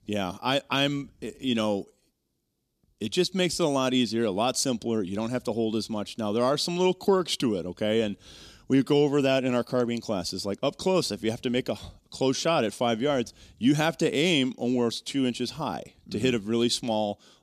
Yeah. I I'm you know, it just makes it a lot easier, a lot simpler. You don't have to hold as much. Now there are some little quirks to it, okay? And we go over that in our carbine classes. Like up close, if you have to make a close shot at five yards, you have to aim almost two inches high to mm-hmm. hit a really small